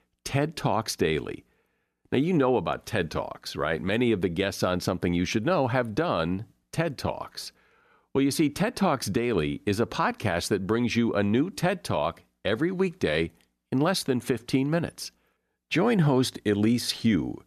TED Talks Daily. Now, you know about TED Talks, right? Many of the guests on something you should know have done TED Talks. Well, you see, TED Talks Daily is a podcast that brings you a new TED Talk every weekday in less than 15 minutes. Join host Elise Hugh.